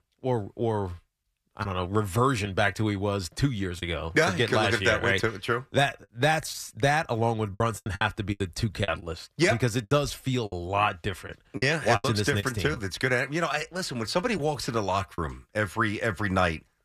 Or or. I don't know, reversion back to who he was two years ago. Yeah. True. That that's that along with Brunson have to be the two catalysts. Yeah. Because it does feel a lot different. Yeah, it looks different Knicks too. That's good at, you know, I, listen, when somebody walks in the locker room every every night,